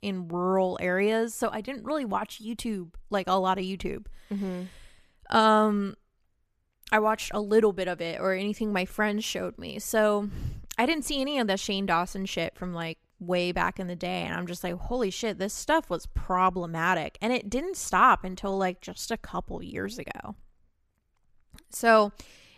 in rural areas so I didn't really watch YouTube like a lot of YouTube mm-hmm. um I watched a little bit of it or anything my friends showed me. So I didn't see any of the Shane Dawson shit from like way back in the day. And I'm just like, holy shit, this stuff was problematic. And it didn't stop until like just a couple years ago. So